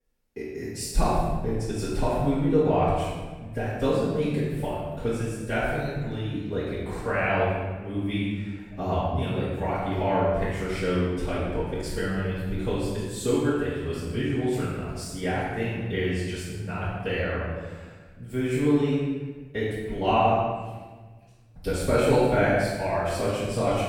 it's tough it's it's a tough movie to watch that doesn't make it fun cuz it's definitely like a crowd movie um you know like rocky horror picture show type of experience because it's so ridiculous the visuals are nuts the acting is just not there visually it's blah the special effects are such and such